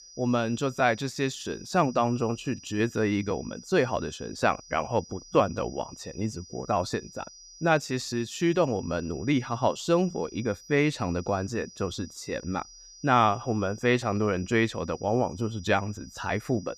，我们就在这些选项当中去抉择一个我们最好的选项，然后不断的往前一直活到现在。那其实驱动我们努力好好生活一个非常的关键就是钱嘛。那我们非常多人追求的往往就是这样子，财富